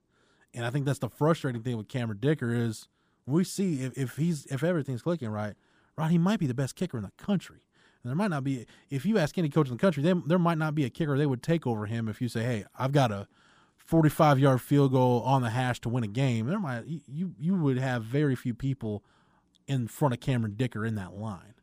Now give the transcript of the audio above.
And I think that's the frustrating thing with Cameron Dicker is we see if, if he's if everything's clicking right, right, he might be the best kicker in the country. There might not be. If you ask any coach in the country, there there might not be a kicker they would take over him. If you say, "Hey, I've got a forty-five yard field goal on the hash to win a game," there might you you would have very few people in front of Cameron Dicker in that line.